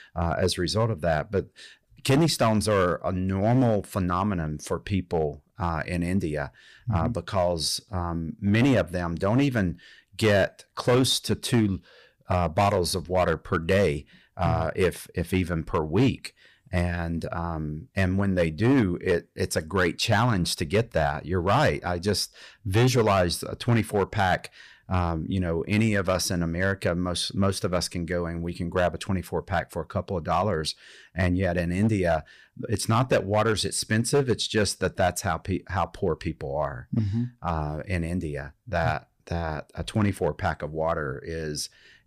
uh, as a result of that, but... Kidney stones are a normal phenomenon for people uh, in India uh, mm-hmm. because um, many of them don't even get close to two uh, bottles of water per day, uh, mm-hmm. if if even per week. And um, and when they do, it it's a great challenge to get that. You're right. I just visualized a 24 pack. Um, you know, any of us in America, most most of us can go and we can grab a 24 pack for a couple of dollars. And yet in India, it's not that water's expensive; it's just that that's how pe- how poor people are mm-hmm. uh, in India. That that a 24 pack of water is